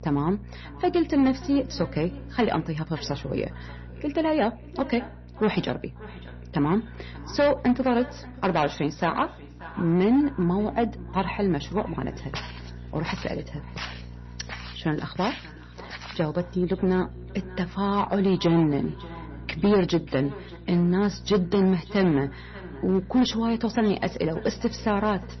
تمام فقلت لنفسي اوكي okay. خلي انطيها فرصه شويه قلت لها يا اوكي okay. روحي جربي تمام سو so, انتظرت 24 ساعه من موعد طرح المشروع مالتها ورحت سالتها شنو الاخبار جاوبتني لبنى التفاعل يجنن كبير جدا الناس جدا مهتمه وكل شويه توصلني اسئله واستفسارات